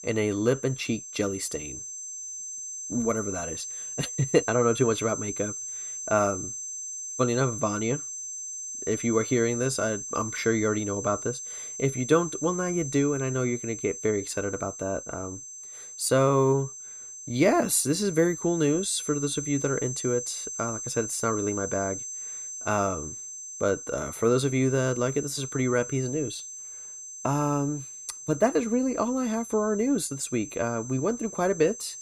and a lip and cheek jelly stain. Whatever that is. I don't know too much about makeup. Um, Funny enough, Vanya, if you are hearing this, I, I'm sure you already know about this. If you don't, well, now you do, and I know you're going to get very excited about that. Um, so, yes, this is very cool news for those of you that are into it. Uh, like I said, it's not really my bag. Um, but uh, for those of you that like it, this is a pretty rad piece of news. Um, but that is really all I have for our news this week. Uh, we went through quite a bit.